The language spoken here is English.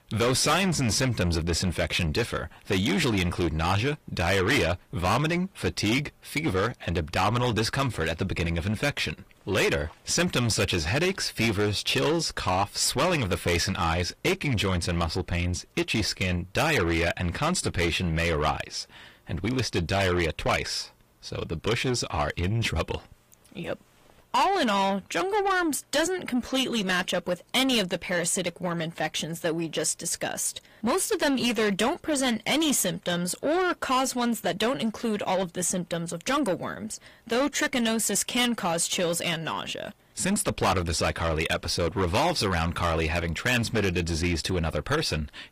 Though signs and symptoms of this infection differ, they usually include nausea, diarrhea, vomiting, fatigue, fever, and abdominal discomfort at the beginning of infection. Later, symptoms such as headaches, fevers, chills, cough, swelling of the face and eyes, aching joints and muscle pains, itchy skin, diarrhea, and constipation may arise. And we listed diarrhea twice, so the bushes are in trouble. Yep. All in all, jungle worms doesn't completely match up with any of the parasitic worm infections that we just discussed. Most of them either don't present any symptoms or cause ones that don't include all of the symptoms of jungle worms, though trichinosis can cause chills and nausea. Since the plot of this iCarly episode revolves around Carly having transmitted a disease to another person,